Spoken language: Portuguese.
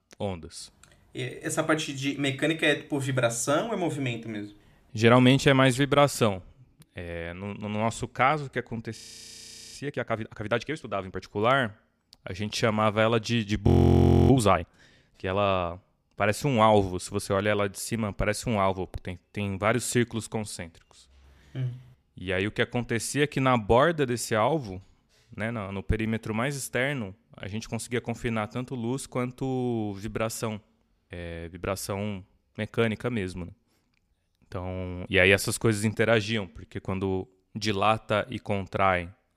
ondas. E essa parte de mecânica é por tipo, vibração ou é movimento mesmo? Geralmente é mais vibração. É, no, no nosso caso, o que acontecia é que a, cavi- a cavidade que eu estudava em particular, a gente chamava ela de, de bullseye, que ela... Parece um alvo, se você olha lá de cima, parece um alvo, porque tem, tem vários círculos concêntricos. Hum. E aí o que acontecia é que na borda desse alvo, né, no, no perímetro mais externo, a gente conseguia confinar tanto luz quanto vibração, é, vibração mecânica mesmo. Né? Então, E aí essas coisas interagiam, porque quando dilata e contrai